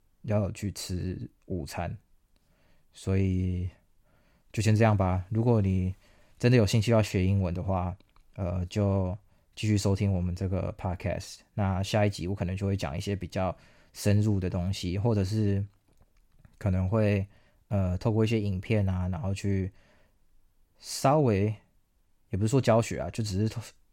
要去吃午餐。所以就先这样吧。如果你真的有兴趣要学英文的话，呃，就继续收听我们这个 podcast。那下一集我可能就会讲一些比较深入的东西，或者是可能会呃透过一些影片啊，然后去稍微也不是说教学啊，就只是